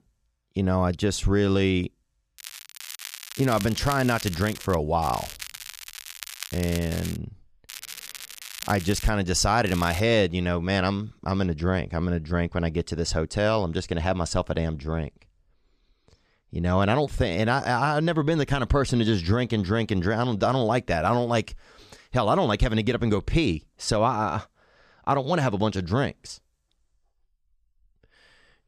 You know, I just really you know i've been trying not to drink for a while and i just kind of decided in my head you know man i'm I'm gonna drink i'm gonna drink when i get to this hotel i'm just gonna have myself a damn drink you know and i don't think and i i've never been the kind of person to just drink and drink and drink i don't, I don't like that i don't like hell i don't like having to get up and go pee so i i don't want to have a bunch of drinks